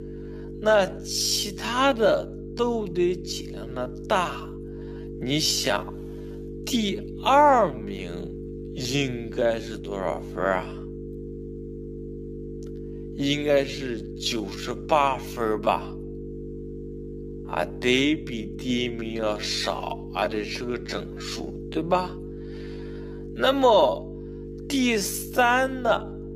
那其他的都得尽量的大，你想第二名应该是多少分啊？应该是九十八分吧？啊，得比第一名要少、啊，而且是个整数，对吧？那么第三呢？